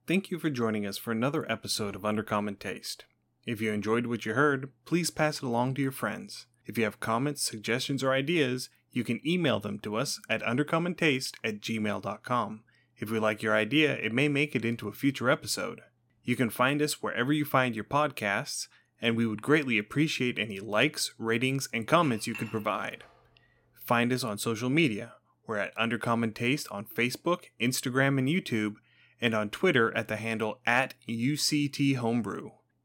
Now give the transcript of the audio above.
Thank you for joining us for another episode of Undercommon Taste. If you enjoyed what you heard, please pass it along to your friends. If you have comments, suggestions, or ideas, you can email them to us at undercommontaste at gmail.com. If we like your idea, it may make it into a future episode. You can find us wherever you find your podcasts, and we would greatly appreciate any likes, ratings, and comments you could provide. Find us on social media. We're at Taste on Facebook, Instagram, and YouTube, and on Twitter at the handle at UCTHomebrew.